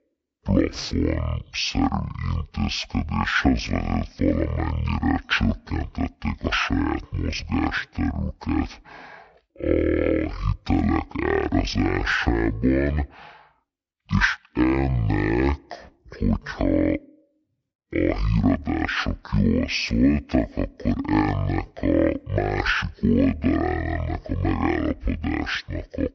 szerű intézkedéshez, vagy valamennyire csökkentették a saját mozgásterüket a hitelek árazásában, és ennek, hogyha a híradások jól szóltak, akkor ennek a másik oldalán, ennek a megállapodásnak a